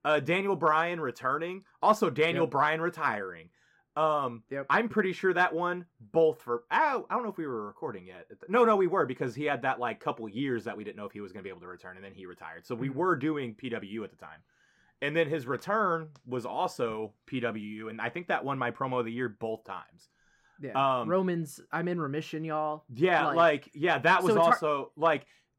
Uh Daniel Bryan returning. Also Daniel yep. Bryan retiring. Um yep. I'm pretty sure that won both for I don't know if we were recording yet. No, no, we were because he had that like couple years that we didn't know if he was gonna be able to return and then he retired. So we mm-hmm. were doing PWU at the time. And then his return was also PWU, and I think that won my promo of the year both times yeah um, Romans, I'm in remission, y'all. Yeah, like, like yeah, that was so also har- like,